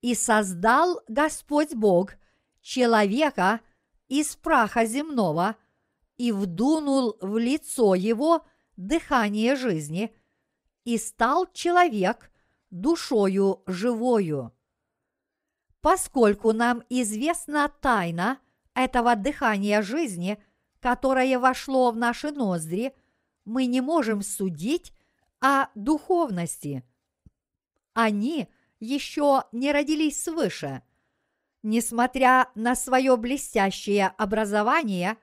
«И создал Господь Бог человека из праха земного и вдунул в лицо его дыхание жизни, и стал человек душою живою. Поскольку нам известна тайна этого дыхания жизни, которое вошло в наши ноздри, мы не можем судить о духовности. Они еще не родились свыше. Несмотря на свое блестящее образование,